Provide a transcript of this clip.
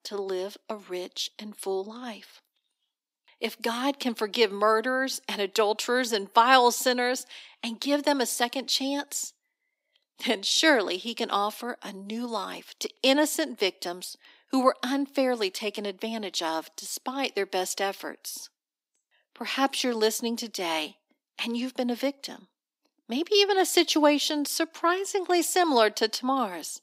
to live a rich and full life. If God can forgive murderers and adulterers and vile sinners and give them a second chance, then surely he can offer a new life to innocent victims who were unfairly taken advantage of despite their best efforts. Perhaps you're listening today and you've been a victim, maybe even a situation surprisingly similar to Tamar's.